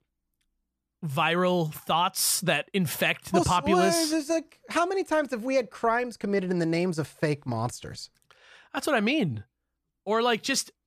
viral thoughts that infect the well, so, populace? Uh, there's like how many times have we had crimes committed in the names of fake monsters? That's what I mean. Or like just